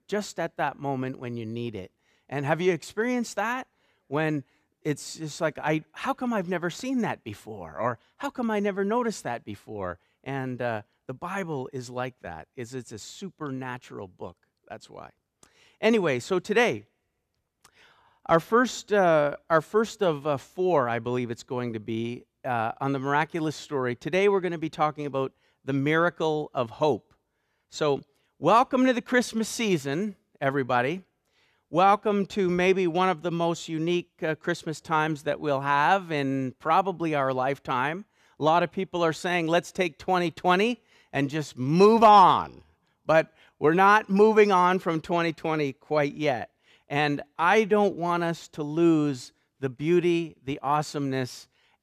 just at that moment when you need it and have you experienced that when it's just like i how come i've never seen that before or how come i never noticed that before and uh, the Bible is like that. It's, it's a supernatural book. That's why. Anyway, so today, our first, uh, our first of uh, four, I believe it's going to be uh, on the miraculous story. Today, we're going to be talking about the miracle of hope. So, welcome to the Christmas season, everybody. Welcome to maybe one of the most unique uh, Christmas times that we'll have in probably our lifetime. A lot of people are saying, "Let's take 2020 and just move on," but we're not moving on from 2020 quite yet. And I don't want us to lose the beauty, the awesomeness,